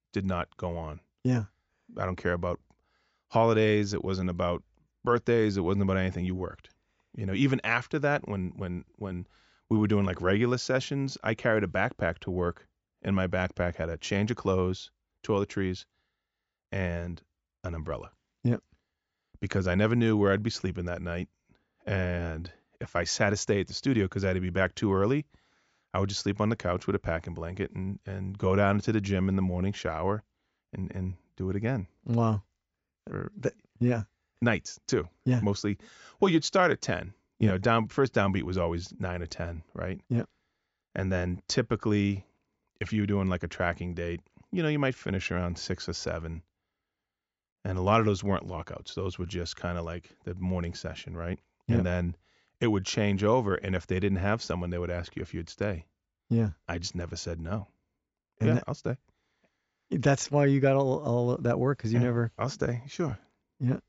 did not go on. Yeah. I don't care about holidays. It wasn't about birthdays. It wasn't about anything. You worked you know even after that when when when we were doing like regular sessions i carried a backpack to work and my backpack had a change of clothes toiletries and an umbrella yeah because i never knew where i'd be sleeping that night and if i sat to stay at the studio cuz had to be back too early i would just sleep on the couch with a pack and blanket and and go down into the gym in the morning shower and and do it again wow or, that, yeah Nights too, yeah. Mostly, well, you'd start at ten, you yeah. know. Down first downbeat was always nine or ten, right? Yeah. And then typically, if you were doing like a tracking date, you know, you might finish around six or seven. And a lot of those weren't lockouts; those were just kind of like the morning session, right? Yeah. And then it would change over, and if they didn't have someone, they would ask you if you'd stay. Yeah. I just never said no. And yeah, that, I'll stay. That's why you got all all that work because you yeah. never. I'll stay. Sure. Yeah.